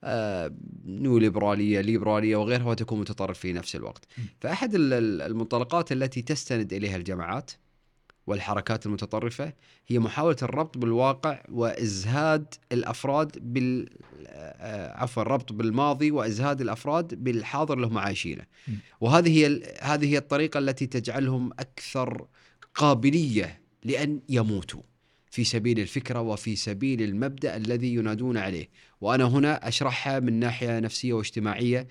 نيو ليبراليه، ليبراليه وغيرها وتكون متطرف في نفس الوقت. فاحد المنطلقات التي تستند اليها الجماعات والحركات المتطرفه هي محاوله الربط بالواقع وازهاد الافراد بال... عفوا الربط بالماضي وازهاد الافراد بالحاضر اللي هم عايشينه وهذه هي ال... هذه هي الطريقه التي تجعلهم اكثر قابليه لان يموتوا في سبيل الفكره وفي سبيل المبدا الذي ينادون عليه وانا هنا اشرحها من ناحيه نفسيه واجتماعيه